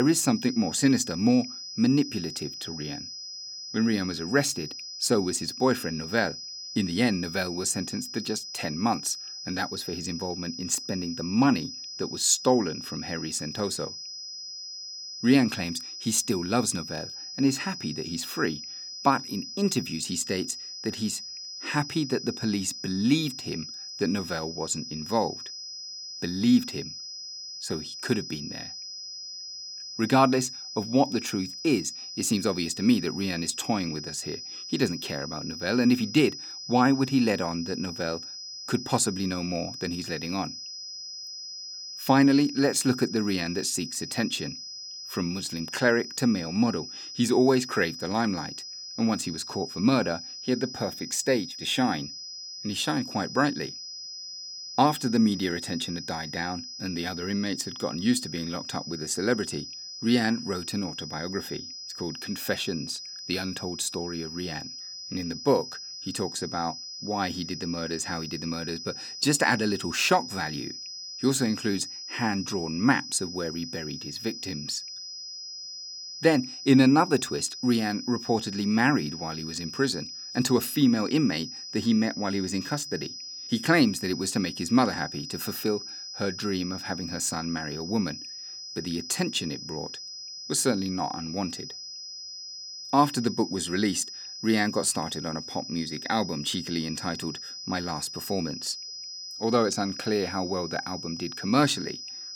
is something more sinister more manipulative to rian when rian was arrested so was his boyfriend Novell. In the end, Novell was sentenced to just ten months, and that was for his involvement in spending the money that was stolen from Harry Sentoso. Rian claims he still loves Novell and is happy that he's free, but in interviews he states that he's happy that the police believed him that Novell wasn't involved. Believed him, so he could have been there. Regardless of what the truth is, it seems obvious to me that Rian is toying with us here. He doesn't care about Novell, and if he did, why would he let on that Novell could possibly know more than he's letting on? Finally, let's look at the Rian that seeks attention. From Muslim cleric to male model, he's always craved the limelight. And once he was caught for murder, he had the perfect stage to shine. And he shined quite brightly. After the media attention had died down and the other inmates had gotten used to being locked up with a celebrity... Rian wrote an autobiography it's called Confessions The Untold Story of Rian and in the book he talks about why he did the murders how he did the murders but just to add a little shock value he also includes hand drawn maps of where he buried his victims then in another twist Rian reportedly married while he was in prison and to a female inmate that he met while he was in custody he claims that it was to make his mother happy to fulfill her dream of having her son marry a woman but the attention it brought was certainly not unwanted. After the book was released, Rian got started on a pop music album cheekily entitled "My Last Performance." Although it's unclear how well the album did commercially,